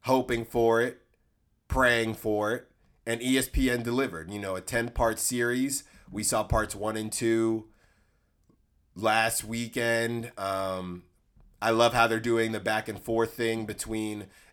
hoping for it, praying for it. And ESPN delivered, you know, a 10 part series. We saw parts one and two last weekend. Um, I love how they're doing the back and forth thing between